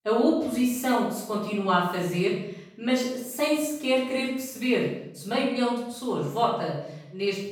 a oposição que se continua a fazer, mas sem sequer querer perceber se meio milhão de pessoas vota neste